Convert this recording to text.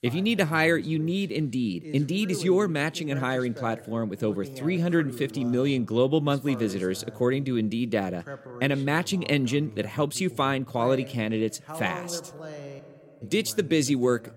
if you need to hire, you need Indeed. Indeed is your matching and hiring platform with over 350 million global monthly visitors according to Indeed data and a matching engine that helps you find quality candidates fast. Ditch the busy work,